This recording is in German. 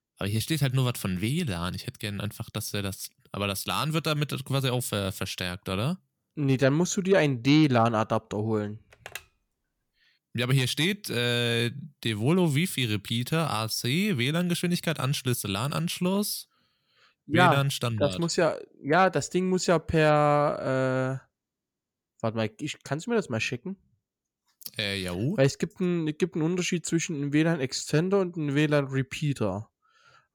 Aber hier steht halt nur was von WLAN. Ich hätte gerne einfach, dass er das. Aber das LAN wird damit quasi auch ver- verstärkt, oder? Nee, dann musst du dir einen D-LAN-Adapter holen. Ja, aber hier steht äh, Devolo Wifi Repeater, AC, WLAN-Geschwindigkeit, Anschlüsse, LAN-Anschluss. Ja, WLAN-Standard. Das muss ja, ja, das Ding muss ja per... Äh, warte mal, ich, kannst du mir das mal schicken? Äh, ja, uh. Weil es, gibt ein, es gibt einen Unterschied zwischen einem WLAN-Extender und einem WLAN-Repeater.